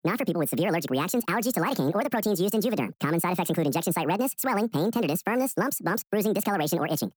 Not for people with severe allergic reactions, allergies to lidocaine or the proteins used in Juvederm. Common side effects include injection site redness, swelling, pain, tenderness, firmness, lumps, bumps, bruising, discoloration or itching.